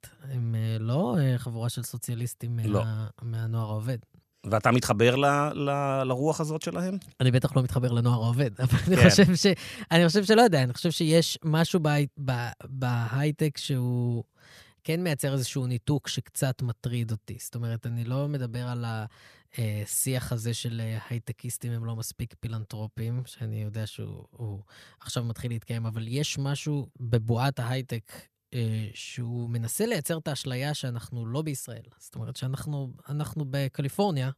הם לא חבורה של סוציאליסטים מהנוער העובד. ואתה מתחבר לרוח הזאת שלהם? אני בטח לא מתחבר לנוער העובד, אבל אני חושב ש... אני חושב שלא יודע, אני חושב שיש משהו בהייטק שהוא... כן מייצר איזשהו ניתוק שקצת מטריד אותי. זאת אומרת, אני לא מדבר על השיח הזה של הייטקיסטים, הם לא מספיק פילנטרופים, שאני יודע שהוא עכשיו מתחיל להתקיים, אבל יש משהו בבועת ההייטק שהוא מנסה לייצר את האשליה שאנחנו לא בישראל. זאת אומרת שאנחנו בקליפורניה.